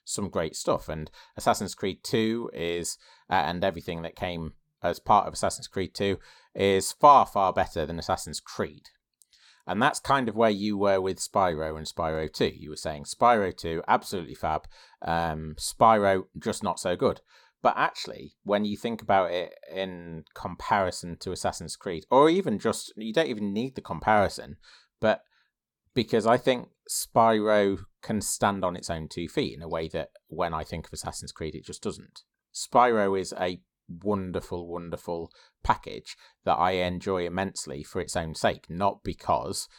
some great stuff. And Assassin's Creed 2 is, uh, and everything that came as part of Assassin's Creed 2, is far, far better than Assassin's Creed. And that's kind of where you were with Spyro and Spyro 2. You were saying Spyro 2, absolutely fab. Um, Spyro, just not so good. But actually, when you think about it in comparison to Assassin's Creed, or even just, you don't even need the comparison, but because I think Spyro can stand on its own two feet in a way that when I think of Assassin's Creed, it just doesn't. Spyro is a wonderful wonderful package that i enjoy immensely for its own sake not because